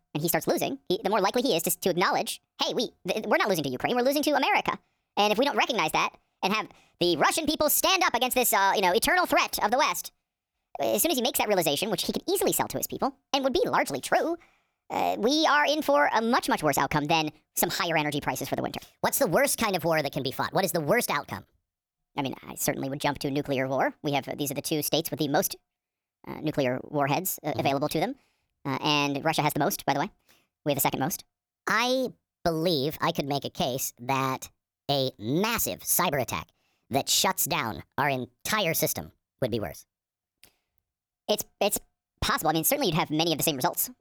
and he starts losing. He, the more likely he is to, to acknowledge, "Hey, we, th- we're not losing to Ukraine. We're losing to America." And if we don't recognize that and have the Russian people stand up against this, uh, you know, eternal threat of the West. As soon as he makes that realization, which he could easily sell to his people and would be largely true, uh, we are in for a much, much worse outcome than some higher energy prices for the winter. What's the worst kind of war that can be fought? What is the worst outcome? I mean, I certainly would jump to nuclear war. We have uh, these are the two states with the most. Uh, nuclear warheads uh, mm-hmm. available to them. Uh, and Russia has the most, by the way. We have the second most. I believe I could make a case that a massive cyber attack that shuts down our entire system would be worse. It's, it's, Possible. I mean, certainly you'd have many of the same results.